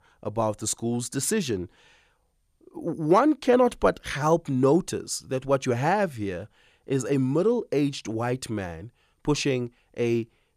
about the school's decision. One cannot but help notice that what you have here. Is a middle aged white man pushing a